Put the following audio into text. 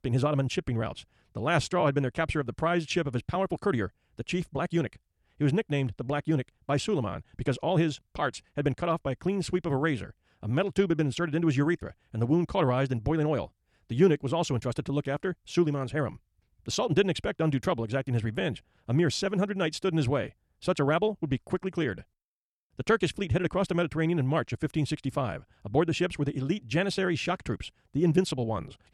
his Ottoman shipping routes. The last straw had been their capture of the prized ship of his powerful courtier. The chief black eunuch. He was nicknamed the Black Eunuch by Suleiman because all his parts had been cut off by a clean sweep of a razor. A metal tube had been inserted into his urethra and the wound cauterized in boiling oil. The eunuch was also entrusted to look after Suleiman's harem. The Sultan didn't expect undue trouble exacting his revenge. A mere seven hundred knights stood in his way. Such a rabble would be quickly cleared. The Turkish fleet headed across the Mediterranean in March of fifteen sixty five. Aboard the ships were the elite Janissary shock troops, the invincible ones,